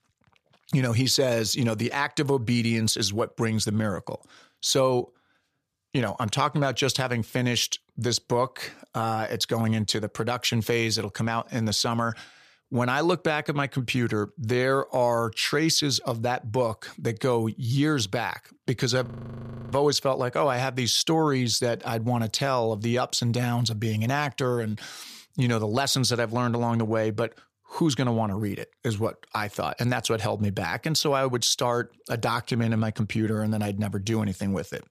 You know, he says, you know, the act of obedience is what brings the miracle. So, you know, I'm talking about just having finished this book. Uh, it's going into the production phase, it'll come out in the summer. When I look back at my computer, there are traces of that book that go years back because I've always felt like, oh, I have these stories that I'd want to tell of the ups and downs of being an actor and, you know, the lessons that I've learned along the way. But Who's going to want to read it? Is what I thought, and that's what held me back. And so I would start a document in my computer, and then I'd never do anything with it.